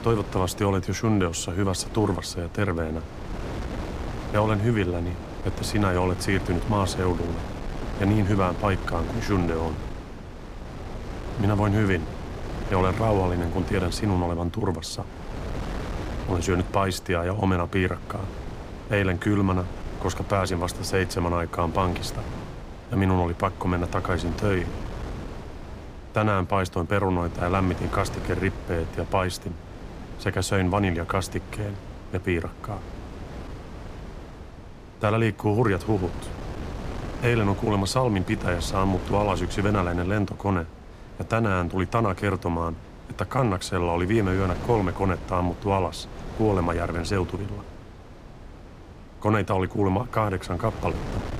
toivottavasti olet jo Shundeossa hyvässä turvassa ja terveenä. Ja olen hyvilläni, että sinä jo olet siirtynyt maaseudulle ja niin hyvään paikkaan kuin Sunde on. Minä voin hyvin ja olen rauhallinen, kun tiedän sinun olevan turvassa. Olen syönyt paistia ja omena piirakkaa, eilen kylmänä koska pääsin vasta seitsemän aikaan pankista ja minun oli pakko mennä takaisin töihin. Tänään paistoin perunoita ja lämmitin kastikkeen rippeet ja paistin sekä söin vaniljakastikkeen ja piirakkaa. Täällä liikkuu hurjat huhut. Eilen on kuulema Salmin pitäjässä ammuttu alas yksi venäläinen lentokone ja tänään tuli Tana kertomaan, että kannaksella oli viime yönä kolme konetta ammuttu alas Kuolemajärven seutuvilla. Koneita oli kuulemma kahdeksan kappaletta,